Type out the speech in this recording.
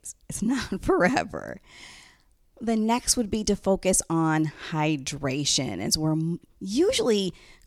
It's not forever. The next would be to focus on hydration. As we're usually